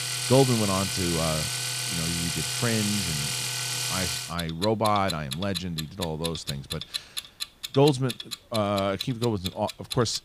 Goldman went on to, uh, you know, he did Fringe and I, I, Robot, I Am Legend. He did all those things. But Goldsman, uh, Keith Goldman, of course,